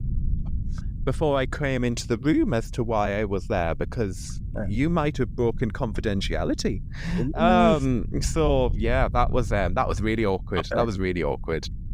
before I came into the room as to why I was there? Because you might have broken confidentiality. Mm-hmm. Um, so yeah, that was um, that was really awkward. Okay. That was really awkward.